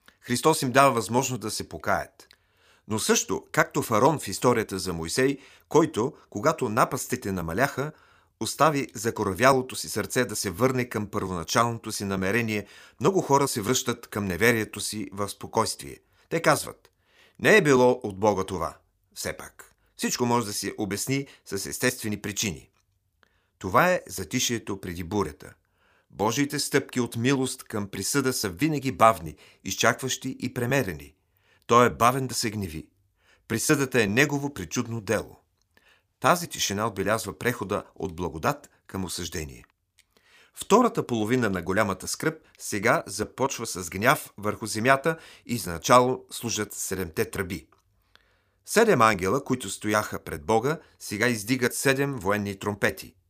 Христос им дава възможност да се покаят. Но също, както фарон в, в историята за Моисей, който, когато напастите намаляха, остави закоровялото си сърце да се върне към първоначалното си намерение, много хора се връщат към неверието си в спокойствие. Те казват, не е било от Бога това, все пак. Всичко може да се обясни с естествени причини. Това е затишието преди бурята. Божиите стъпки от милост към присъда са винаги бавни, изчакващи и премерени. Той е бавен да се гневи. Присъдата е негово причудно дело. Тази тишина отбелязва прехода от благодат към осъждение. Втората половина на голямата скръп сега започва с гняв върху земята и за начало служат седемте тръби. Седем ангела, които стояха пред Бога, сега издигат седем военни тромпети.